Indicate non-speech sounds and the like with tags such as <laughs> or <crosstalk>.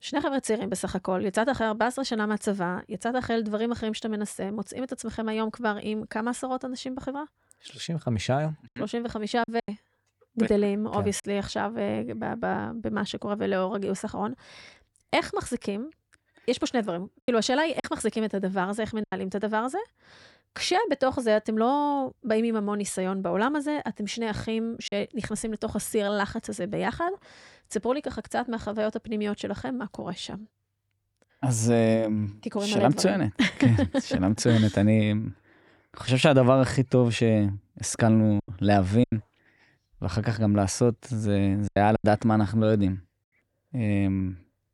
שני חבר'ה צעירים בסך הכל, יצאת אחרי 14 שנה מהצבא, יצאת אחרי לדברים אחרים שאתה מנסה, מוצאים את עצמכם היום כבר עם כמה עשרות אנשים בחברה? 35 היום. 35 וגדלים, ב- אובייסלי, כן. עכשיו ב�- במה שקורה ולאור הגיוס האחרון. איך מחזיקים, יש פה שני דברים, כאילו השאלה היא איך מחזיקים את הדבר הזה, איך מנהלים את הדבר הזה, כשבתוך זה אתם לא באים עם המון ניסיון בעולם הזה, אתם שני אחים שנכנסים לתוך הסיר לחץ הזה ביחד, ספרו לי ככה קצת מהחוויות הפנימיות שלכם, מה קורה שם. אז שאלה מצוינת, <laughs> כן, שאלה מצוינת, אני... אני חושב שהדבר הכי טוב שהשכלנו להבין, ואחר כך גם לעשות, זה, זה היה לדעת מה אנחנו לא יודעים.